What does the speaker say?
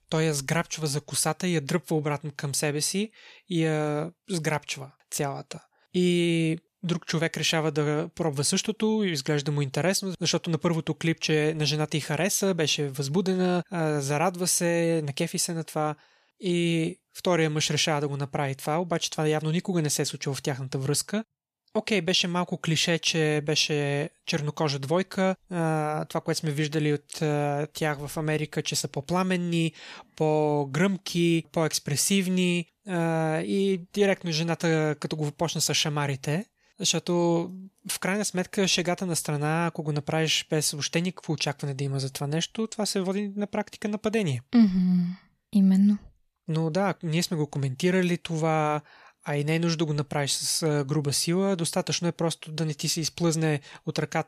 той я сграбчва за косата и я дръпва обратно към себе си и я сграбчва цялата. И Друг човек решава да пробва същото и изглежда му интересно, защото на първото клип, че на жената й хареса, беше възбудена, зарадва се, накефи се на това. И втория мъж решава да го направи това, обаче това явно никога не се случва в тяхната връзка. Окей, okay, беше малко клише, че беше чернокожа двойка, това което сме виждали от тях в Америка, че са по-пламенни, по-гръмки, по-експресивни и директно жената като го въпочна са шамарите. Защото в крайна сметка шегата на страна, ако го направиш без въобще никакво очакване да има за това нещо, това се води на практика нападение. Mm-hmm. Именно. Но да, ние сме го коментирали това, а и не е нужно да го направиш с груба сила. Достатъчно е просто да не ти се изплъзне от